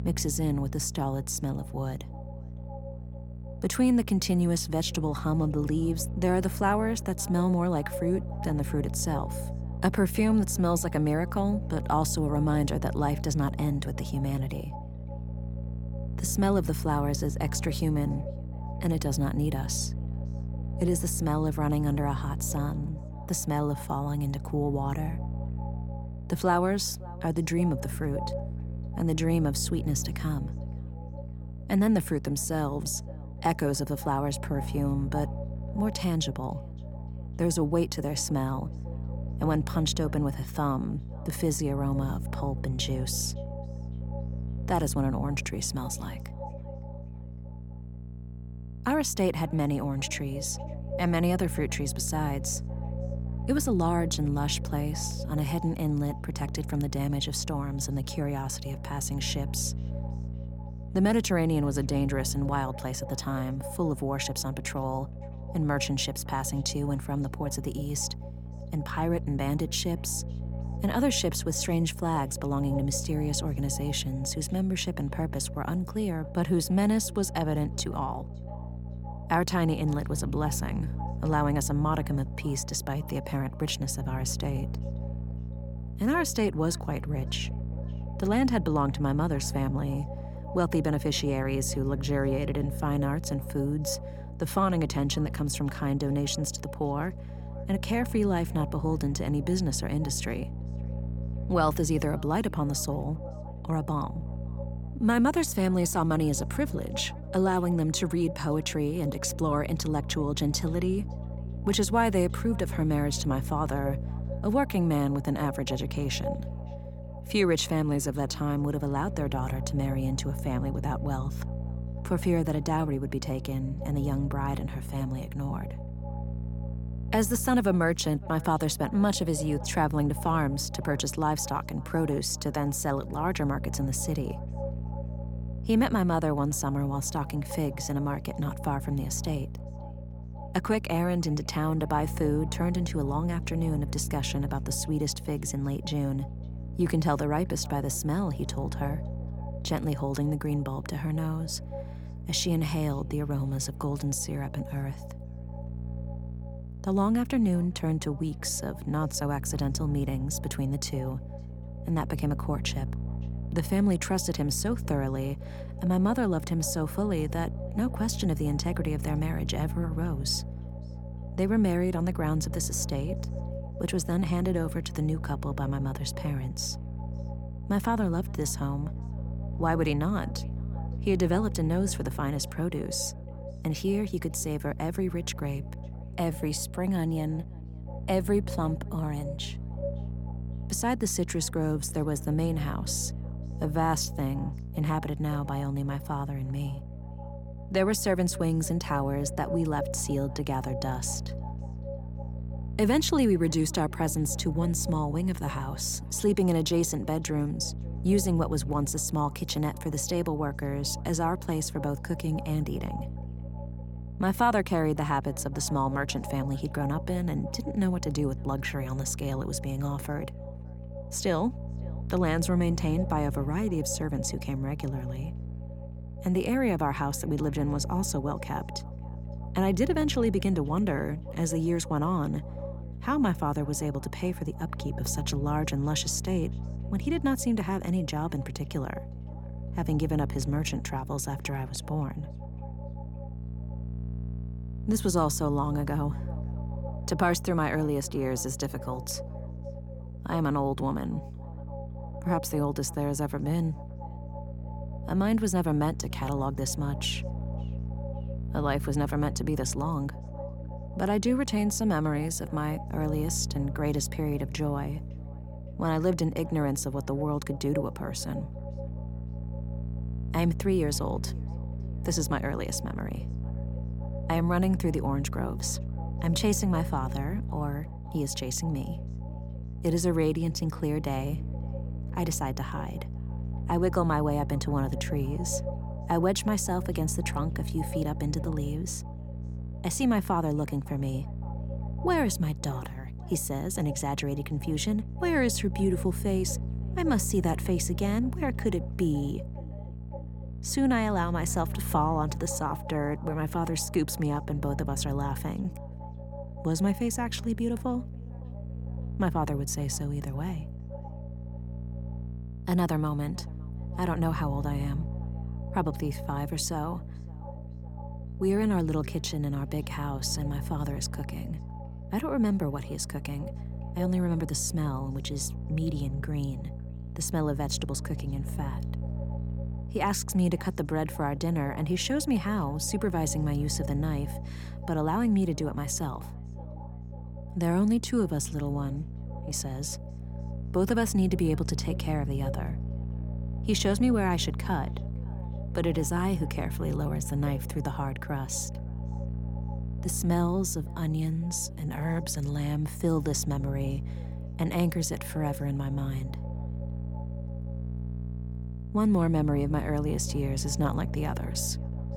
mixes in with the stolid smell of wood. Between the continuous vegetable hum of the leaves, there are the flowers that smell more like fruit than the fruit itself. A perfume that smells like a miracle, but also a reminder that life does not end with the humanity. The smell of the flowers is extra human, and it does not need us. It is the smell of running under a hot sun, the smell of falling into cool water. The flowers are the dream of the fruit, and the dream of sweetness to come. And then the fruit themselves, Echoes of the flowers perfume, but more tangible. There is a weight to their smell, and when punched open with a thumb, the fizzy aroma of pulp and juice. That is what an orange tree smells like. Our estate had many orange trees, and many other fruit trees besides. It was a large and lush place on a hidden inlet protected from the damage of storms and the curiosity of passing ships. The Mediterranean was a dangerous and wild place at the time, full of warships on patrol, and merchant ships passing to and from the ports of the East, and pirate and bandit ships, and other ships with strange flags belonging to mysterious organizations whose membership and purpose were unclear, but whose menace was evident to all. Our tiny inlet was a blessing, allowing us a modicum of peace despite the apparent richness of our estate. And our estate was quite rich. The land had belonged to my mother's family. Wealthy beneficiaries who luxuriated in fine arts and foods, the fawning attention that comes from kind donations to the poor, and a carefree life not beholden to any business or industry. Wealth is either a blight upon the soul or a balm. My mother's family saw money as a privilege, allowing them to read poetry and explore intellectual gentility, which is why they approved of her marriage to my father, a working man with an average education. Few rich families of that time would have allowed their daughter to marry into a family without wealth, for fear that a dowry would be taken and the young bride and her family ignored. As the son of a merchant, my father spent much of his youth traveling to farms to purchase livestock and produce to then sell at larger markets in the city. He met my mother one summer while stocking figs in a market not far from the estate. A quick errand into town to buy food turned into a long afternoon of discussion about the sweetest figs in late June. You can tell the ripest by the smell, he told her, gently holding the green bulb to her nose as she inhaled the aromas of golden syrup and earth. The long afternoon turned to weeks of not so accidental meetings between the two, and that became a courtship. The family trusted him so thoroughly, and my mother loved him so fully that no question of the integrity of their marriage ever arose. They were married on the grounds of this estate. Which was then handed over to the new couple by my mother's parents. My father loved this home. Why would he not? He had developed a nose for the finest produce, and here he could savor every rich grape, every spring onion, every plump orange. Beside the citrus groves, there was the main house, a vast thing inhabited now by only my father and me. There were servants' wings and towers that we left sealed to gather dust. Eventually, we reduced our presence to one small wing of the house, sleeping in adjacent bedrooms, using what was once a small kitchenette for the stable workers as our place for both cooking and eating. My father carried the habits of the small merchant family he'd grown up in and didn't know what to do with luxury on the scale it was being offered. Still, the lands were maintained by a variety of servants who came regularly. And the area of our house that we lived in was also well kept. And I did eventually begin to wonder, as the years went on, how my father was able to pay for the upkeep of such a large and luscious state when he did not seem to have any job in particular, having given up his merchant travels after I was born. This was all so long ago. To parse through my earliest years is difficult. I am an old woman. Perhaps the oldest there has ever been. A mind was never meant to catalogue this much. A life was never meant to be this long. But I do retain some memories of my earliest and greatest period of joy, when I lived in ignorance of what the world could do to a person. I am three years old. This is my earliest memory. I am running through the orange groves. I'm chasing my father, or he is chasing me. It is a radiant and clear day. I decide to hide. I wiggle my way up into one of the trees. I wedge myself against the trunk a few feet up into the leaves. I see my father looking for me. Where is my daughter? He says, in exaggerated confusion. Where is her beautiful face? I must see that face again. Where could it be? Soon I allow myself to fall onto the soft dirt where my father scoops me up and both of us are laughing. Was my face actually beautiful? My father would say so either way. Another moment. I don't know how old I am, probably five or so. We are in our little kitchen in our big house, and my father is cooking. I don't remember what he is cooking. I only remember the smell, which is meaty and green the smell of vegetables cooking in fat. He asks me to cut the bread for our dinner, and he shows me how, supervising my use of the knife, but allowing me to do it myself. There are only two of us, little one, he says. Both of us need to be able to take care of the other. He shows me where I should cut. But it is I who carefully lowers the knife through the hard crust. The smells of onions and herbs and lamb fill this memory and anchors it forever in my mind. One more memory of my earliest years is not like the others.